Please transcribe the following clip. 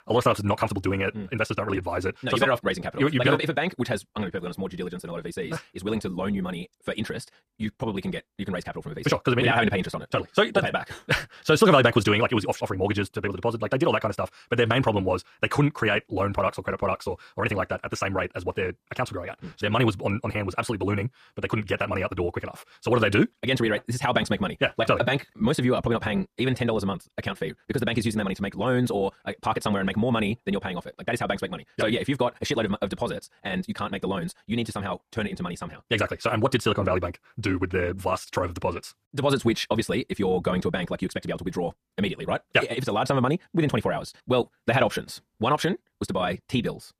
A lot of startups are not comfortable doing it. Mm. Investors don't really advise it. No, so you're better not- off raising capital. You're, you're like better- if, a, if a bank, which has, I'm going to be perfectly honest, more due diligence than a lot of VCs, is willing to loan you money for interest, you probably can get you can raise capital from a visa for sure because it means without mean, having to pay interest on it totally so don't th- pay it back so silicon valley bank was doing like it was offering mortgages to people to deposit like they did all that kind of stuff but their main problem was they couldn't create loan products or credit products or, or anything like that at the same rate as what their accounts were growing at mm. so their money was on on hand was absolutely ballooning but they couldn't get that money out the door quick enough so what did they do Again, to reiterate, this is how banks make money. Yeah, like totally. a bank, most of you are probably not paying even $10 a month account fee because the bank is using that money to make loans or park it somewhere and make more money than you're paying off it. Like that is how banks make money. Yep. So, yeah, if you've got a shitload of, mo- of deposits and you can't make the loans, you need to somehow turn it into money somehow. Yeah, exactly. So, and what did Silicon Valley Bank do with their vast trove of deposits? Deposits, which obviously, if you're going to a bank, like you expect to be able to withdraw immediately, right? Yeah. If it's a large sum of money, within 24 hours. Well, they had options. One option was to buy T bills,